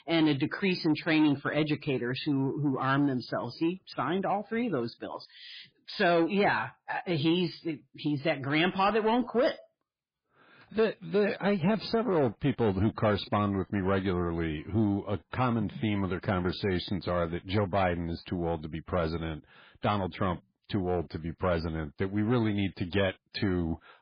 and a decrease in training for educators who who arm themselves he signed all three of those bills so yeah he's he's that grandpa that won't quit the, the, I have several people who correspond with me regularly who a common theme of their conversations are that Joe Biden is too old to be president, Donald Trump, too old to be president, that we really need to get to